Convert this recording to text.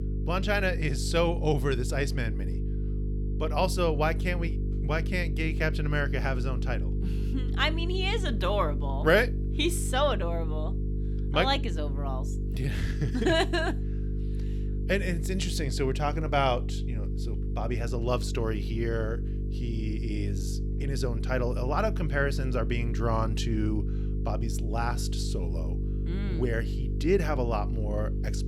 Blanchina is so over this Iceman mini. But also why can't we why can't gay captain america have his own title i mean he is adorable right he's so adorable My- i like his overalls yeah and, and it's interesting so we're talking about you know so bobby has a love story here he is in his own title a lot of comparisons are being drawn to bobby's last solo mm. where he did have a lot more